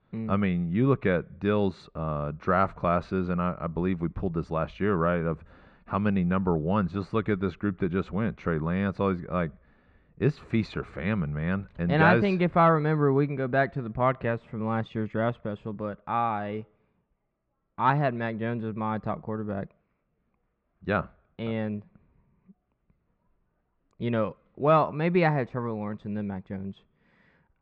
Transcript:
I mean, you look at Dill's uh, draft classes, and I, I believe we pulled this last year, right? Of how many number ones. Just look at this group that just went Trey Lance, all these, like, it's feast or famine, man, and, and guys, I think if I remember, we can go back to the podcast from last year's draft special. But I, I had Mac Jones as my top quarterback. Yeah, and yeah. you know, well, maybe I had Trevor Lawrence and then Mac Jones.